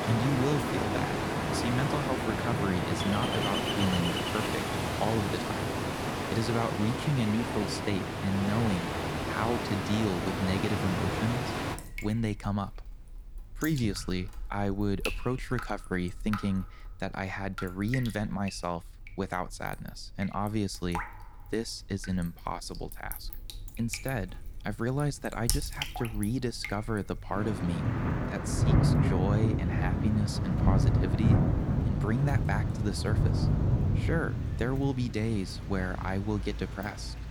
and you will feel bad. You see, mental health recovery is not about feeling perfect all of the time. It is about reaching a neutral state and knowing. How to deal with negative emotions when they come up. Previously, I would approach recovery thinking that I had to reinvent myself without sadness, and obviously, this is an impossible task. Instead, I've realized that I just have to rediscover the part of me that seeks joy and happiness and positivity and bring that back to the surface. Sure, there will be days where I will get depressed,